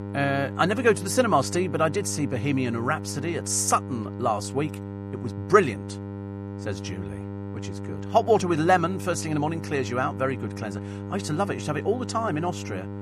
i never go to the cinema, steve, but i did see bohemian rhapsody at sutton last week. it was brilliant, says julie. Which is good. Hot water with lemon, first thing in the morning, clears you out. Very good cleanser. I used to love it. I used to have it all the time in Austria,